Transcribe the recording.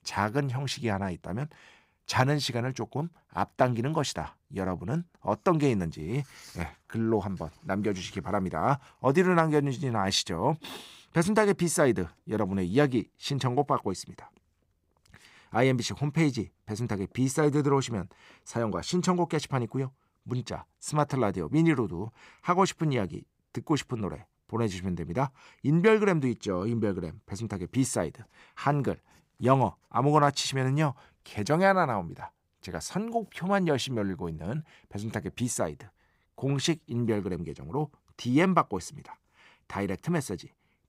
작은 형식이 하나 있다면, 자는 시간을 조금 앞당기는 것이다. 여러분은 어떤 게 있는지, 네, 글로 한번 남겨 주시기 바랍니다. 어디로 남겼는지는 아시죠? 배순탁의 B사이드, 여러분의 이야기 신청곡 받고 있습니다. IMBC 홈페이지 배순탁의 B사이드 들어오시면 사용과 신청곡 게시판 있고요. 문자, 스마트 라디오, 미니로드, 하고 싶은 이야기, 듣고 싶은 노래 보내주시면 됩니다. 인별그램도 있죠. 인별그램, 배순탁의 B사이드. 한글, 영어, 아무거나 치시면은요. 계정에 하나 나옵니다. 제가 선곡 표만 열심히 열리고 있는 배순탁의 B사이드. 공식 인별그램 계정으로 DM 받고 있습니다. 다이렉트 메시지.